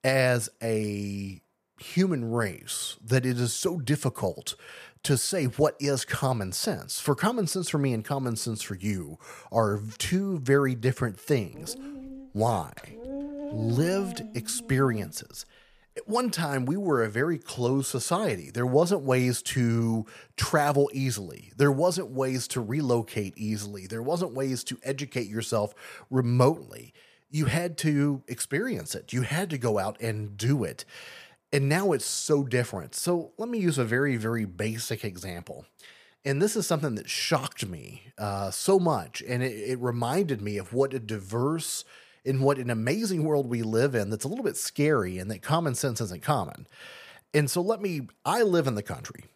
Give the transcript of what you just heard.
as a human race that it is so difficult to say what is common sense. For common sense for me and common sense for you are two very different things. Why? lived experiences at one time we were a very closed society there wasn't ways to travel easily there wasn't ways to relocate easily there wasn't ways to educate yourself remotely you had to experience it you had to go out and do it and now it's so different so let me use a very very basic example and this is something that shocked me uh, so much and it, it reminded me of what a diverse in what an amazing world we live in that's a little bit scary, and that common sense isn't common. And so, let me, I live in the country.